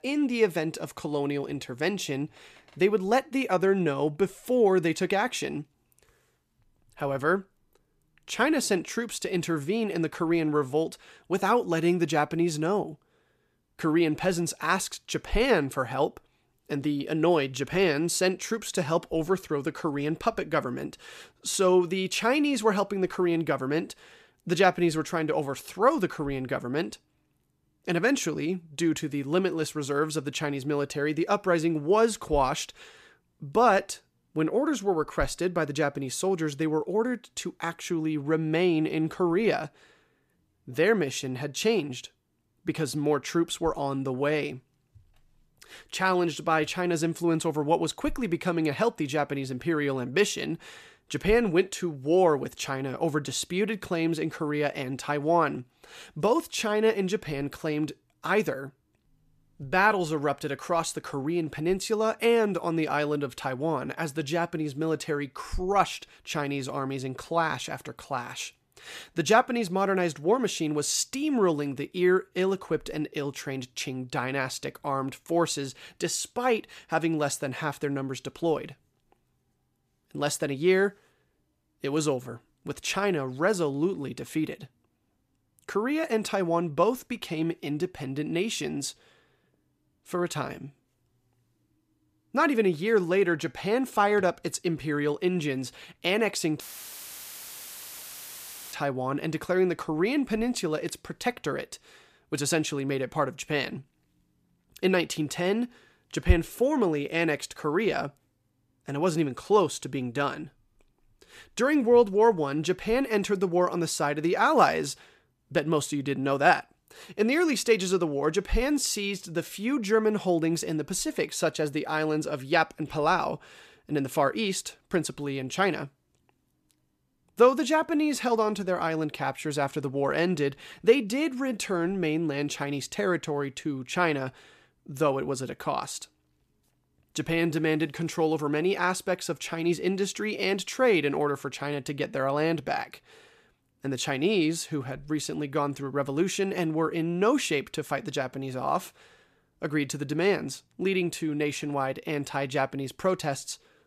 in the event of colonial intervention, they would let the other know before they took action. However, China sent troops to intervene in the Korean revolt without letting the Japanese know. Korean peasants asked Japan for help, and the annoyed Japan sent troops to help overthrow the Korean puppet government. So the Chinese were helping the Korean government, the Japanese were trying to overthrow the Korean government. And eventually, due to the limitless reserves of the Chinese military, the uprising was quashed. But when orders were requested by the Japanese soldiers, they were ordered to actually remain in Korea. Their mission had changed because more troops were on the way. Challenged by China's influence over what was quickly becoming a healthy Japanese imperial ambition, Japan went to war with China over disputed claims in Korea and Taiwan. Both China and Japan claimed either. Battles erupted across the Korean peninsula and on the island of Taiwan as the Japanese military crushed Chinese armies in clash after clash. The Japanese modernized war machine was steamrolling the ill-equipped and ill-trained Qing dynastic armed forces despite having less than half their numbers deployed less than a year it was over with china resolutely defeated korea and taiwan both became independent nations for a time not even a year later japan fired up its imperial engines annexing taiwan and declaring the korean peninsula its protectorate which essentially made it part of japan in 1910 japan formally annexed korea and it wasn't even close to being done during World War I, Japan entered the war on the side of the Allies. Bet most of you didn't know that. In the early stages of the war, Japan seized the few German holdings in the Pacific, such as the islands of Yap and Palau, and in the Far East, principally in China. Though the Japanese held on to their island captures after the war ended, they did return mainland Chinese territory to China, though it was at a cost. Japan demanded control over many aspects of Chinese industry and trade in order for China to get their land back. And the Chinese, who had recently gone through a revolution and were in no shape to fight the Japanese off, agreed to the demands, leading to nationwide anti Japanese protests